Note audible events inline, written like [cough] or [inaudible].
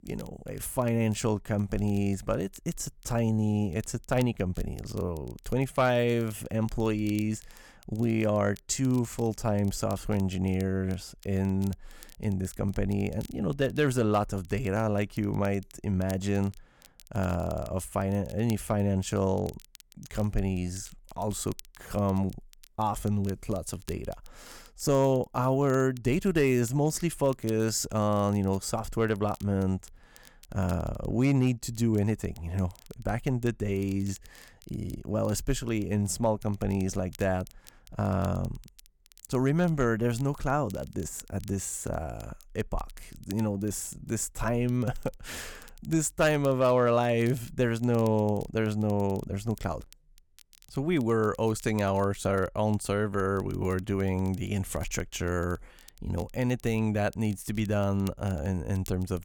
you know, a financial companies, but it's it's a tiny it's a tiny company. So 25 employees. We are two full time software engineers in in this company, and you know there's a lot of data, like you might imagine uh, of finan- any financial companies. Also come often with lots of data, so our day to day is mostly focused on you know software development. Uh, we need to do anything, you know. Back in the days, well, especially in small companies like that. Um, so remember, there's no cloud at this at this uh, epoch. You know, this this time, [laughs] this time of our life, there's no there's no there's no cloud. So we were hosting our, our own server. We were doing the infrastructure, you know, anything that needs to be done uh, in in terms of